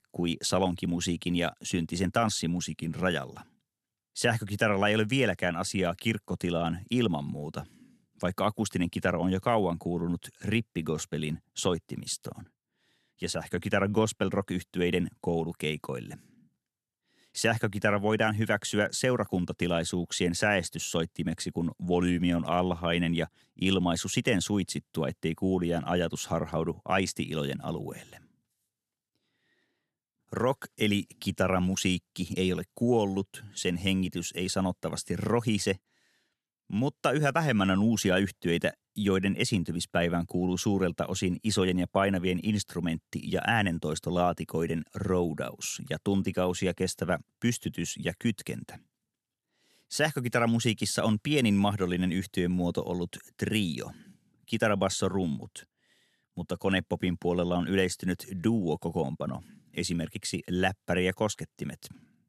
salonkimusiikin ja syntisen tanssimusiikin rajalla – Sähkökitaralla ei ole vieläkään asiaa kirkkotilaan ilman muuta, vaikka akustinen kitara on jo kauan kuulunut rippigospelin soittimistoon ja sähkökitaran gospelrock-yhtyeiden koulukeikoille. Sähkökitara voidaan hyväksyä seurakuntatilaisuuksien säästyssoittimeksi, kun volyymi on alhainen ja ilmaisu siten suitsittua, ettei kuulijan ajatus harhaudu aistiilojen alueelle. Rock eli kitaramusiikki ei ole kuollut, sen hengitys ei sanottavasti rohise, mutta yhä vähemmän on uusia yhtiöitä, joiden esiintymispäivään kuuluu suurelta osin isojen ja painavien instrumentti- ja laatikoiden roudaus ja tuntikausia kestävä pystytys ja kytkentä. Sähkökitaramusiikissa on pienin mahdollinen yhtiön muoto ollut trio, rummut, mutta konepopin puolella on yleistynyt duo-kokoonpano esimerkiksi läppäri ja koskettimet.